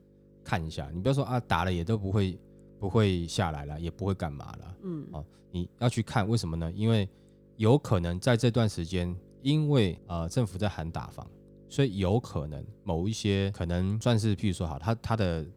看一下。你不要说啊打了也都不会不会下来了，也不会干嘛了，嗯啊、哦，你要去看为什么呢？因为有可能在这段时间，因为呃政府在喊打房，所以有可能某一些可能算是，譬如说哈，他他的